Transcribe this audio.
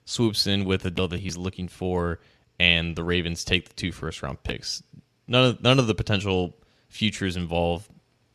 swoops in with a deal that he's looking for, and the Ravens take the two first-round picks. None of none of the potential futures involve